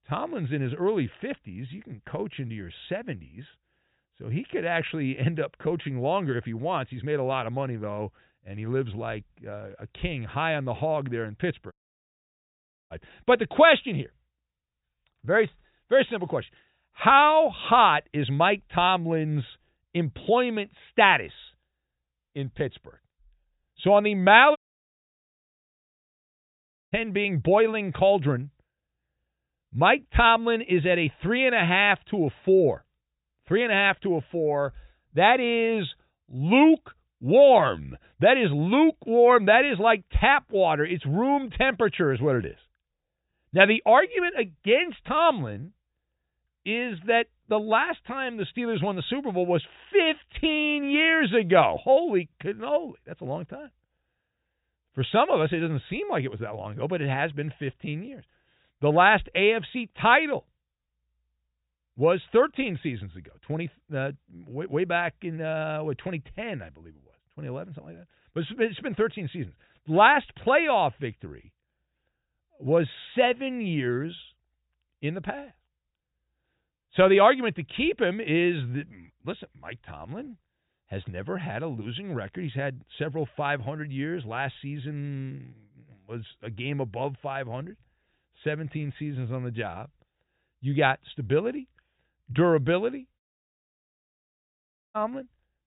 Tomlin's in his early 50s, you can coach into your 70s. So he could actually end up coaching longer if he wants. he's made a lot of money though and he lives like uh, a king high on the hog there in Pittsburgh life. but the question here very, very simple question how hot is Mike Tomlin's employment status in Pittsburgh? So on the Maller 10 being boiling cauldron, Mike Tomlin is at a three and a half to a four. Three and a half to a four. That is lukewarm. That is lukewarm. That is like tap water. It's room temperature is what it is. Now, the argument against Tomlin is that the last time the Steelers won the Super Bowl was 15 years ago. Holy cannoli. That's a long time. For some of us, it doesn't seem like it was that long ago, but it has been 15 years. The last AFC title. Was thirteen seasons ago twenty uh, way, way back in uh, twenty ten I believe it was twenty eleven something like that. But it's been, it's been thirteen seasons. Last playoff victory was seven years in the past. So the argument to keep him is that listen, Mike Tomlin has never had a losing record. He's had several five hundred years. Last season was a game above five hundred. Seventeen seasons on the job. You got stability durability Tomlin